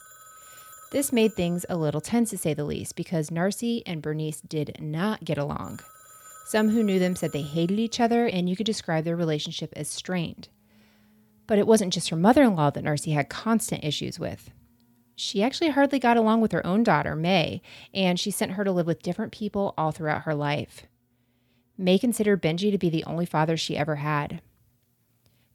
This made things a little tense, to say the least, because Narcy and Bernice did not get along. Some who knew them said they hated each other, and you could describe their relationship as strained. But it wasn't just her mother in law that Narcy had constant issues with. She actually hardly got along with her own daughter, May, and she sent her to live with different people all throughout her life. May considered Benji to be the only father she ever had.